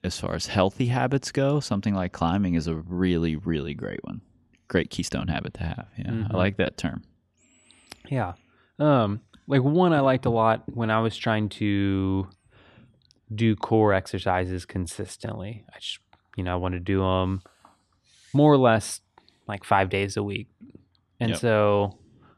as far as healthy habits go, something like climbing is a really, really great one. Great keystone habit to have. Yeah. Mm-hmm. I like that term. Yeah. Um, like one I liked a lot when I was trying to do core exercises consistently. I just, you know, I want to do them more or less like five days a week. And yep. so